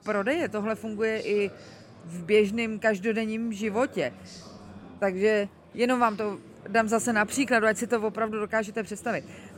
prodeje, tohle funguje i v běžném každodenním životě. Takže jenom vám to dám zase například, ať si to opravdu dokážete představit.